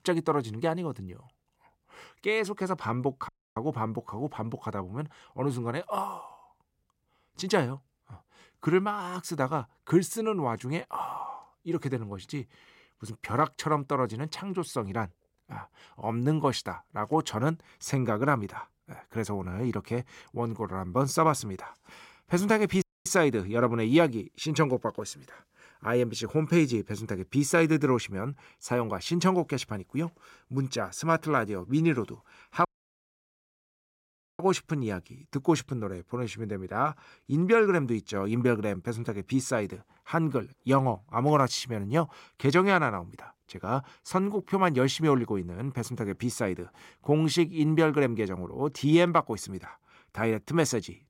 떨어지는 게 아니거든요. 계속해서 반복하고 반복하고 반복하다 보면 어느 순간에, 어, 진짜예요. 글을 막 쓰다가 글 쓰는 와중에, 어, 이렇게 되는 것이지, 무슨 벼락처럼 떨어지는 창조성이란 없는 것이다. 라고 저는 생각을 합니다. 그래서 오늘 이렇게 원고를 한번 써봤습니다. 배순탁의 B사이드, 여러분의 이야기, 신청곡 받고 있습니다. IMBC 홈페이지 배순탁의 B사이드 들어오시면 사용과 신청곡 게시판 있고요. 문자, 스마트 라디오, 미니로도 하고 싶은 이야기, 듣고 싶은 노래 보내주시면 됩니다. 인별그램도 있죠. 인별그램, 배순탁의 B사이드, 한글, 영어, 아무거나 치시면은요, 계정이 하나 나옵니다. 제가 선곡표만 열심히 올리고 있는 배순탁의 B사이드, 공식 인별그램 계정으로 DM 받고 있습니다. 다이렉트 메시지,